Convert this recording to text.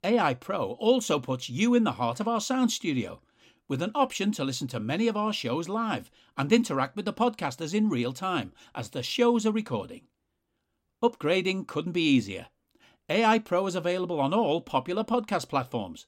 AI Pro also puts you in the heart of our sound studio, with an option to listen to many of our shows live and interact with the podcasters in real time as the shows are recording. Upgrading couldn't be easier. AI Pro is available on all popular podcast platforms,